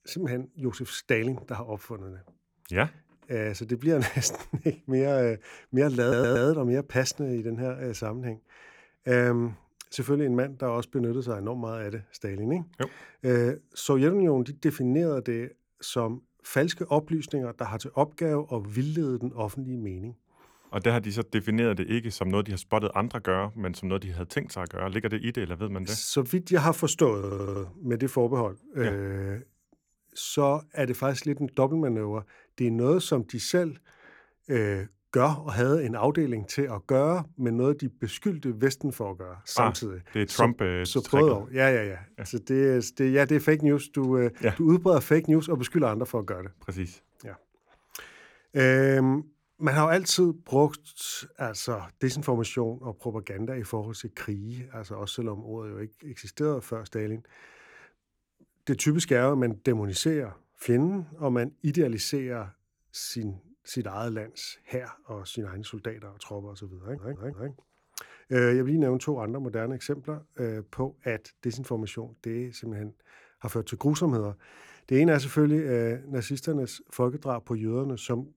simpelthen Josef Stalin, der har opfundet det. Ja. Så det bliver næsten ikke mere, mere ladet og mere passende i den her sammenhæng. Øhm, selvfølgelig en mand, der også benyttede sig enormt meget af det, Stalin, ikke? Jo. Øh, sovjetunionen de definerede det som falske oplysninger, der har til opgave at vildlede den offentlige mening. Og der har de så defineret det ikke som noget, de har spottet andre at gøre, men som noget, de havde tænkt sig at gøre. Ligger det i det, eller ved man det? Så vidt jeg har forstået med det forbehold. Ja. Øh, så er det faktisk lidt en dobbeltmanøvre. Det er noget som de selv øh, gør og havde en afdeling til at gøre men noget de beskyldte vesten for at gøre samtidig. Ah, det er Trump øh, så, så prøv. Ja ja ja. ja. Altså, det er, det, ja, det er fake news, du øh, ja. du udbreder fake news og beskylder andre for at gøre det. Præcis. Ja. Øh, man har jo altid brugt altså desinformation og propaganda i forhold til krige, altså også selvom ordet jo ikke eksisterede før Stalin det typiske er, at man demoniserer fjenden, og man idealiserer sin, sit eget lands her og sine egne soldater og tropper osv. Og jeg vil lige nævne to andre moderne eksempler på, at desinformation det simpelthen har ført til grusomheder. Det ene er selvfølgelig nazisternes folkedrag på jøderne, som